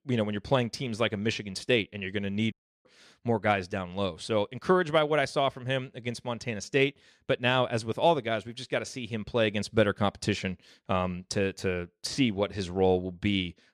you know when you're playing teams like a Michigan State and you're going to need more guys down low. So encouraged by what I saw from him against Montana State, but now as with all the guys, we've just got to see him play against better competition um, to to see what his role will be